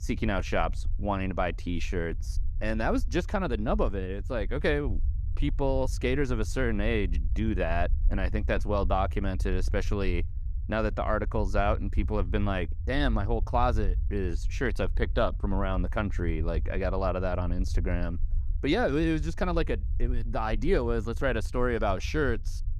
seeking out shops wanting to buy t-shirts and that was just kind of the nub of it it's like okay People skaters of a certain age do that, and I think that's well documented. Especially now that the article's out, and people have been like, "Damn, my whole closet is shirts I've picked up from around the country." Like I got a lot of that on Instagram. But yeah, it, it was just kind of like a. It, the idea was let's write a story about shirts,